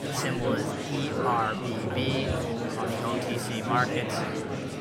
Its symbol is ERBB on the OTC markets.